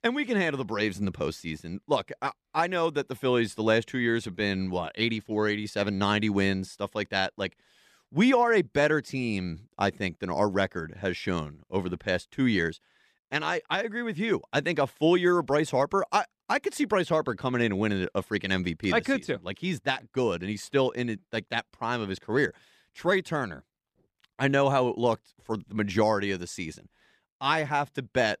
And we can handle the Braves in the postseason. Look, I, I know that the Phillies the last two years have been what 84, 87, 90 wins, stuff like that. Like we are a better team i think than our record has shown over the past two years and i, I agree with you i think a full year of bryce harper i, I could see bryce harper coming in and winning a freaking mvp i this could season. too like he's that good and he's still in it, like that prime of his career trey turner i know how it looked for the majority of the season i have to bet